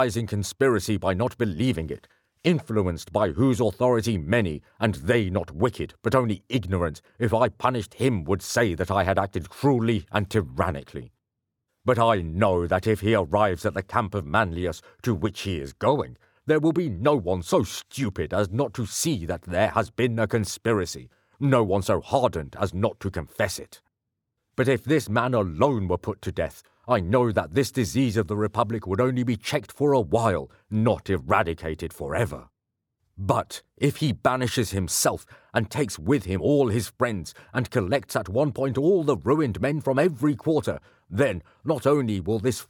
conspiracy by not believing it, Influenced by whose authority many, and they not wicked, but only ignorant, if I punished him, would say that I had acted cruelly and tyrannically. But I know that if he arrives at the camp of Manlius to which he is going, there will be no one so stupid as not to see that there has been a conspiracy, no one so hardened as not to confess it. But if this man alone were put to death, I know that this disease of the republic would only be checked for a while, not eradicated forever. But if he banishes himself and takes with him all his friends and collects at one point all the ruined men from every quarter, then not only will this